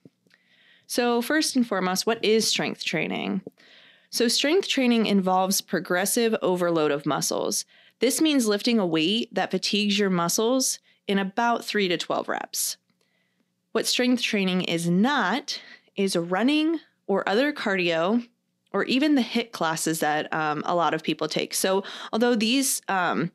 so first and foremost what is strength training so strength training involves progressive overload of muscles this means lifting a weight that fatigues your muscles in about 3 to 12 reps what strength training is not is running or other cardio or even the hit classes that um, a lot of people take so although these um,